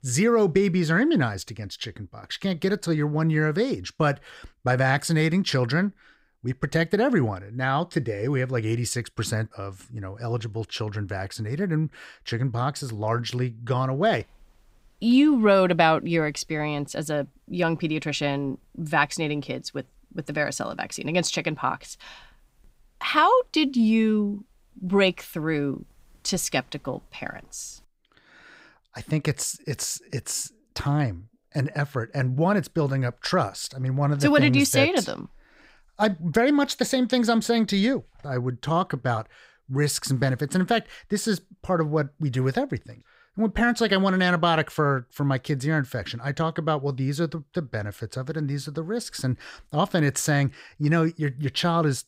zero babies are immunized against chickenpox you can't get it till you're one year of age but by vaccinating children we protected everyone. And now, today, we have like eighty-six percent of you know eligible children vaccinated, and chickenpox has largely gone away. You wrote about your experience as a young pediatrician vaccinating kids with with the varicella vaccine against chickenpox. How did you break through to skeptical parents? I think it's it's it's time and effort, and one, it's building up trust. I mean, one of the so what things did you say that- to them? I very much the same things I'm saying to you. I would talk about risks and benefits. And in fact, this is part of what we do with everything. When parents are like, I want an antibiotic for, for my kid's ear infection, I talk about, well, these are the, the benefits of it and these are the risks. And often it's saying, you know, your your child is